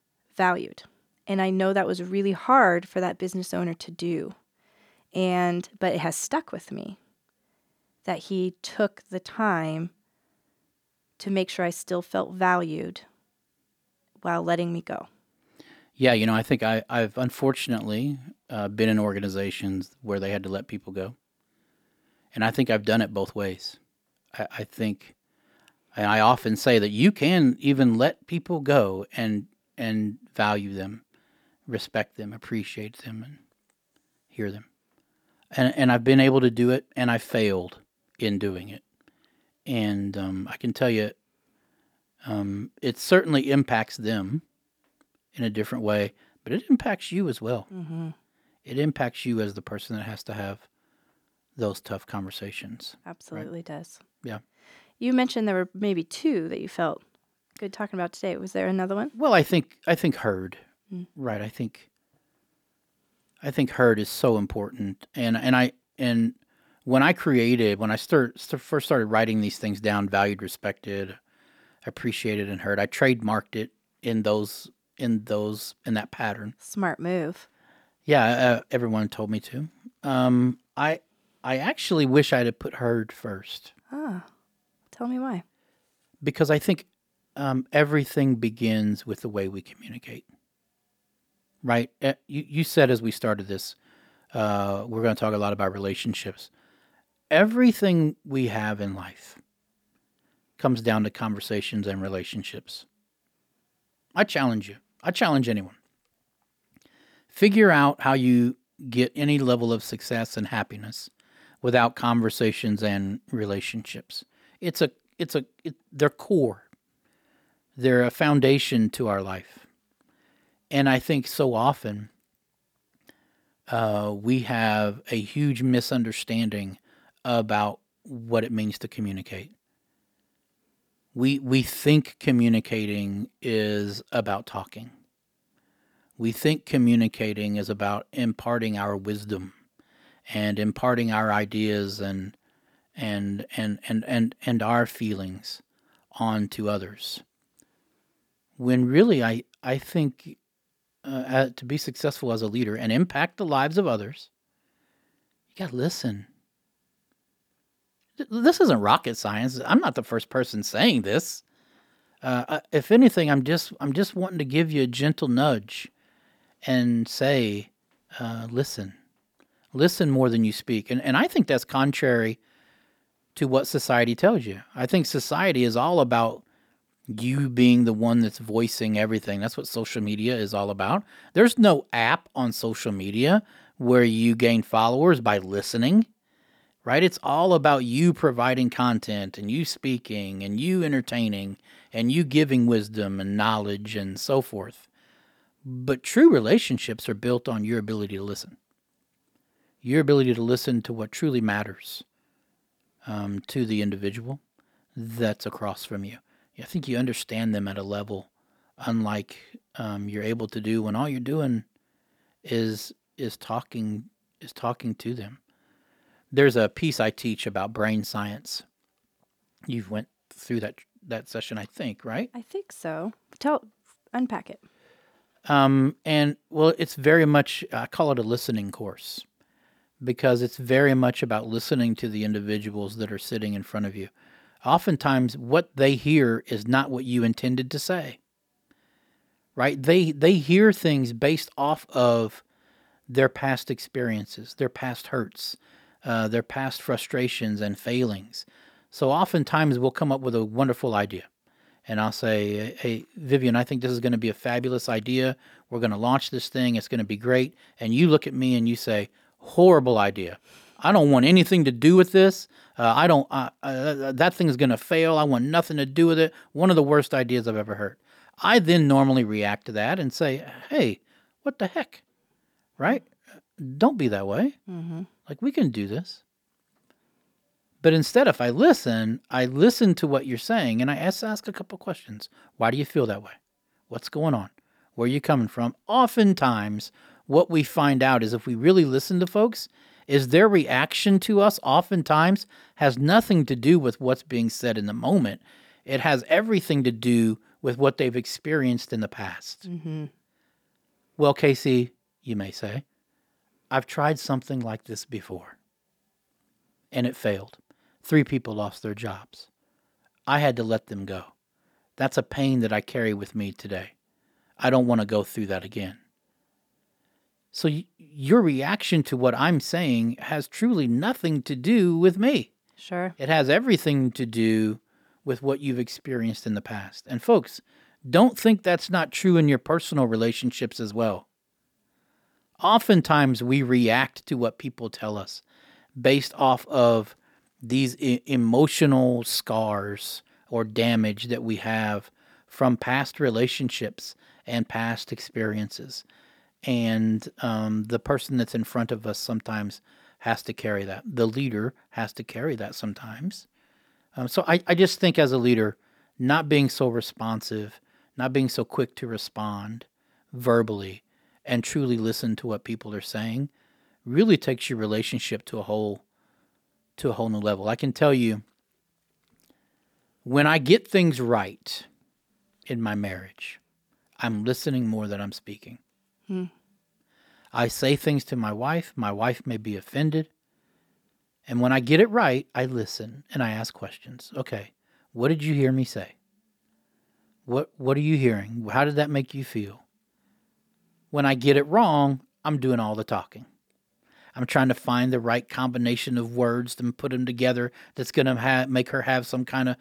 valued. And I know that was really hard for that business owner to do. And but it has stuck with me. That he took the time to make sure I still felt valued while letting me go? Yeah, you know, I think I, I've unfortunately uh, been in organizations where they had to let people go. And I think I've done it both ways. I, I think and I often say that you can even let people go and, and value them, respect them, appreciate them, and hear them. And, and I've been able to do it, and I failed in doing it and um, i can tell you um, it certainly impacts them in a different way but it impacts you as well mm-hmm. it impacts you as the person that has to have those tough conversations absolutely right? does yeah you mentioned there were maybe two that you felt good talking about today was there another one well i think i think heard mm-hmm. right i think i think heard is so important and and i and when I created, when I start, start, first started writing these things down, valued, respected, appreciated, and heard, I trademarked it in those, in those, in that pattern. Smart move. Yeah, uh, everyone told me to. Um, I, I, actually wish I had put heard first. Ah, oh, tell me why. Because I think um, everything begins with the way we communicate. Right. You you said as we started this, uh, we're going to talk a lot about relationships. Everything we have in life comes down to conversations and relationships. I challenge you. I challenge anyone. Figure out how you get any level of success and happiness without conversations and relationships. It's a, it's a, it, they're core, they're a foundation to our life. And I think so often uh, we have a huge misunderstanding. About what it means to communicate. We, we think communicating is about talking. We think communicating is about imparting our wisdom and imparting our ideas and and, and, and, and, and, and our feelings onto others. When really, I, I think uh, to be successful as a leader and impact the lives of others, you got to listen. This isn't rocket science. I'm not the first person saying this. Uh, if anything, i'm just I'm just wanting to give you a gentle nudge and say, uh, listen, listen more than you speak. and And I think that's contrary to what society tells you. I think society is all about you being the one that's voicing everything. That's what social media is all about. There's no app on social media where you gain followers by listening. Right, it's all about you providing content and you speaking and you entertaining and you giving wisdom and knowledge and so forth. But true relationships are built on your ability to listen, your ability to listen to what truly matters um, to the individual that's across from you. I think you understand them at a level unlike um, you're able to do when all you're doing is is talking is talking to them. There's a piece I teach about brain science. You've went through that, that session, I think, right? I think so, tell, unpack it. Um, and well, it's very much, I call it a listening course, because it's very much about listening to the individuals that are sitting in front of you. Oftentimes what they hear is not what you intended to say. Right, they, they hear things based off of their past experiences, their past hurts. Uh, their past frustrations and failings. So oftentimes we'll come up with a wonderful idea. And I'll say, Hey, Vivian, I think this is going to be a fabulous idea. We're going to launch this thing. It's going to be great. And you look at me and you say, Horrible idea. I don't want anything to do with this. Uh, I don't, uh, uh, that thing is going to fail. I want nothing to do with it. One of the worst ideas I've ever heard. I then normally react to that and say, Hey, what the heck? Right? Don't be that way. Mm-hmm. Like we can do this, but instead, if I listen, I listen to what you're saying, and I ask ask a couple questions. Why do you feel that way? What's going on? Where are you coming from? Oftentimes, what we find out is if we really listen to folks, is their reaction to us. Oftentimes, has nothing to do with what's being said in the moment. It has everything to do with what they've experienced in the past. Mm-hmm. Well, Casey, you may say. I've tried something like this before and it failed. Three people lost their jobs. I had to let them go. That's a pain that I carry with me today. I don't want to go through that again. So, y- your reaction to what I'm saying has truly nothing to do with me. Sure. It has everything to do with what you've experienced in the past. And, folks, don't think that's not true in your personal relationships as well. Oftentimes, we react to what people tell us based off of these e- emotional scars or damage that we have from past relationships and past experiences. And um, the person that's in front of us sometimes has to carry that. The leader has to carry that sometimes. Um, so I, I just think, as a leader, not being so responsive, not being so quick to respond verbally. And truly listen to what people are saying really takes your relationship to a whole to a whole new level. I can tell you, when I get things right in my marriage, I'm listening more than I'm speaking. Hmm. I say things to my wife, my wife may be offended. And when I get it right, I listen and I ask questions. Okay, what did you hear me say? What what are you hearing? How did that make you feel? When I get it wrong, I'm doing all the talking. I'm trying to find the right combination of words and put them together that's going to ha- make her have some kind of